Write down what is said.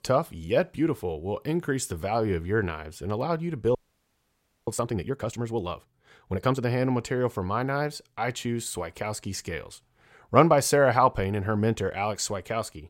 tough yet beautiful will increase the value of your knives and allow you to build something that your customers will love when it comes to the handle material for my knives i choose Swaikowski scales run by sarah halpain and her mentor alex Swaikowski